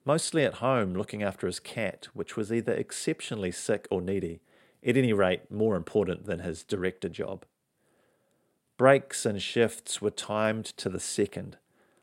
mostly at home looking after his cat, which was either exceptionally sick or needy. At any rate, more important than his director job. Breaks and shifts were timed to the second.